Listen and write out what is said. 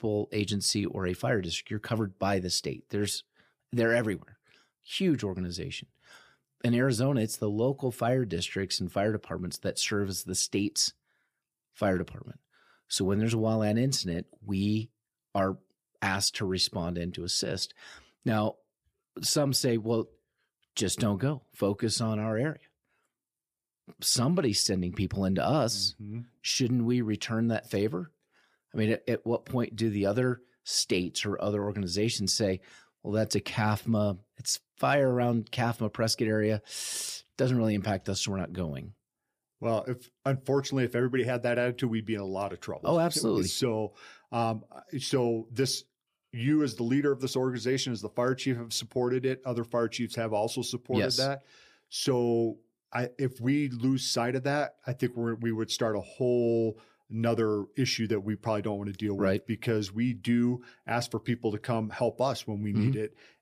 agency or a fire district you're covered by the state there's they're everywhere huge organization. In Arizona, it's the local fire districts and fire departments that serve as the state's fire department. So when there's a wildland incident, we are asked to respond and to assist. Now, some say, well, just don't go, focus on our area. Somebody's sending people into us. Mm-hmm. Shouldn't we return that favor? I mean, at, at what point do the other states or other organizations say, well, that's a Kafma. It's fire around Kafma, Prescott area. Doesn't really impact us, so we're not going. Well, if unfortunately, if everybody had that attitude, we'd be in a lot of trouble. Oh, absolutely. So, um, so this you as the leader of this organization, as the fire chief, have supported it. Other fire chiefs have also supported yes. that. So, I if we lose sight of that, I think we're, we would start a whole another issue that we probably don't want to deal right. with because we do ask for people to come help us when we mm-hmm. need it